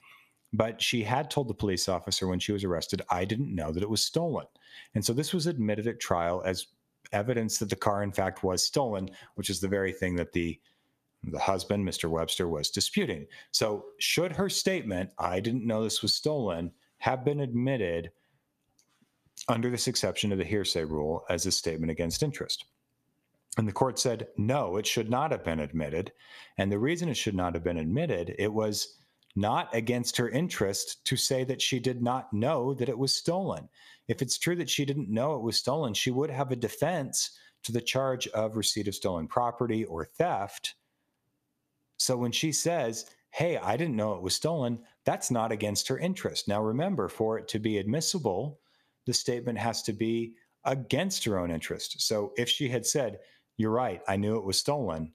But she had told the police officer when she was arrested, I didn't know that it was stolen. And so this was admitted at trial as evidence that the car, in fact, was stolen, which is the very thing that the the husband, Mr. Webster, was disputing. So, should her statement, I didn't know this was stolen, have been admitted under this exception of the hearsay rule as a statement against interest? And the court said, no, it should not have been admitted. And the reason it should not have been admitted, it was not against her interest to say that she did not know that it was stolen. If it's true that she didn't know it was stolen, she would have a defense to the charge of receipt of stolen property or theft so when she says hey i didn't know it was stolen that's not against her interest now remember for it to be admissible the statement has to be against her own interest so if she had said you're right i knew it was stolen